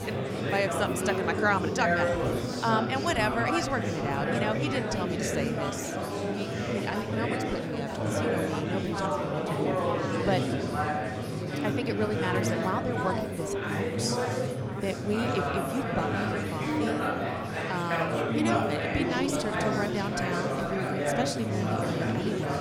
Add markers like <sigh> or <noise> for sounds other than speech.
<laughs> if I have something stuck in my car, I'm going to talk about it. Um, and whatever, he's working it out. You know, he didn't tell me to say this. He, he you know, I, no one's putting me up to this. You know me. Nobody tells me what to do. But I think it really matters that while they're working this out, that we, if, if you buy your coffee. Um, you know, it'd be nice to, to run downtown, if you're, especially if you're in the area anyway,